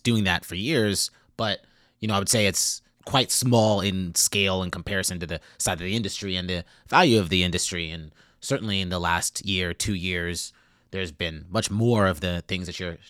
doing that for years, but, you know, I would say it's quite small in scale in comparison to the side of the industry and the value of the industry. And certainly in the last year, two years, there's been much more of the things that you're